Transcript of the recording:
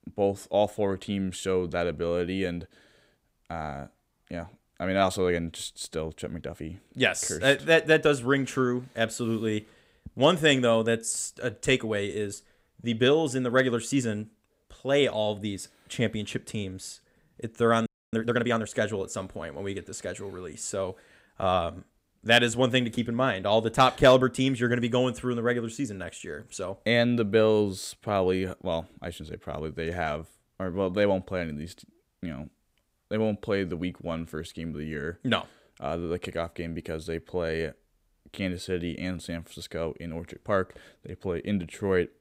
both all four teams showed that ability. And uh, yeah, I mean, also again, just still Chip McDuffie. Yes, cursed. that that does ring true. Absolutely. One thing though that's a takeaway is the Bills in the regular season play all of these. Championship teams, if they're on their they're going to be on their schedule at some point when we get the schedule released. So um, that is one thing to keep in mind. All the top caliber teams you're going to be going through in the regular season next year. So and the Bills probably well I shouldn't say probably they have or well they won't play any of these you know they won't play the week one first game of the year no uh, the, the kickoff game because they play Kansas City and San Francisco in Orchard Park they play in Detroit